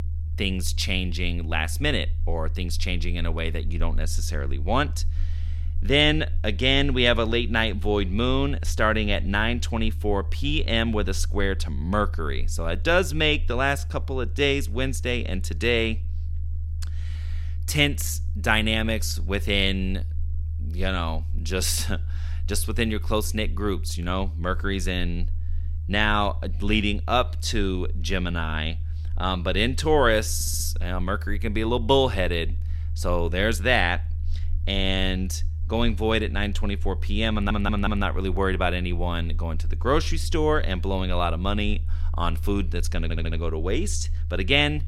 things changing last minute or things changing in a way that you don't necessarily want then again we have a late night void moon starting at 9:24 p.m. with a square to mercury so it does make the last couple of days wednesday and today tense dynamics within you know just just within your close knit groups you know mercury's in now leading up to gemini um, but in Taurus, uh, Mercury can be a little bullheaded. so there's that. and going void at 924 pm. I'm not really worried about anyone going to the grocery store and blowing a lot of money on food that's gonna go to waste. But again,